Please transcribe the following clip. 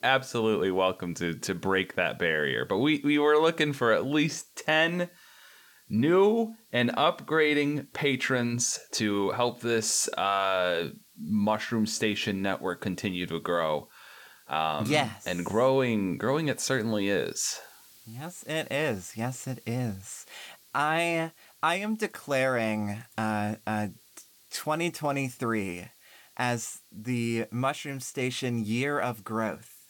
absolutely welcome to to break that barrier. But we we were looking for at least ten. New and upgrading patrons to help this uh, mushroom station network continue to grow. Um, yes, and growing, growing. It certainly is. Yes, it is. Yes, it is. I, I am declaring uh, uh, 2023 as the Mushroom Station year of growth.